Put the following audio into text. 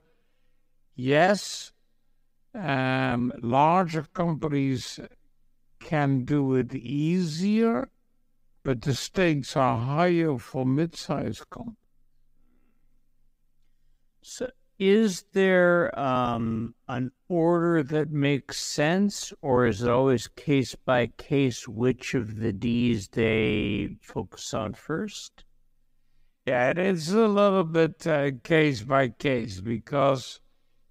yes, um Larger companies can do it easier, but the stakes are higher for midsize companies. So, is there um an order that makes sense, or is it always case by case which of the Ds they focus on first? Yeah, it is a little bit uh, case by case because